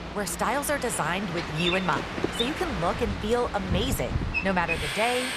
where styles are designed with you in mind, so you can look and feel amazing no matter the day,